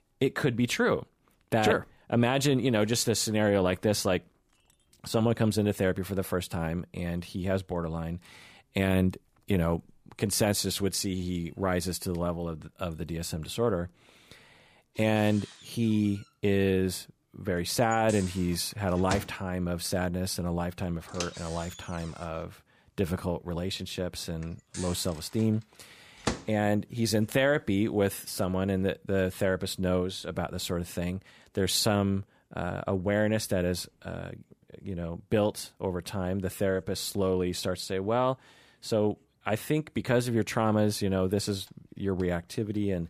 it could be true. That sure. imagine, you know, just a scenario like this like someone comes into therapy for the first time and he has borderline and you know, consensus would see he rises to the level of the, of the DSM disorder and he is very sad, and he's had a lifetime of sadness, and a lifetime of hurt, and a lifetime of difficult relationships and low self esteem. And he's in therapy with someone, and the, the therapist knows about this sort of thing. There is some uh, awareness that is, uh, you know, built over time. The therapist slowly starts to say, "Well, so I think because of your traumas, you know, this is your reactivity and."